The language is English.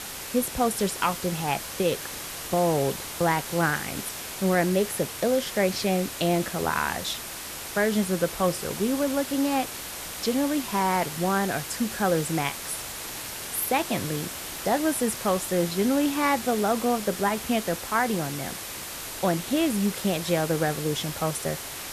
his posters often had thick bold black lines and were a mix of illustration and collage versions of the poster. We were looking at generally had one or two colors max. Secondly, Douglas's posters generally had the logo of the Black Panther Party on them. On his You Can't Jail the Revolution poster,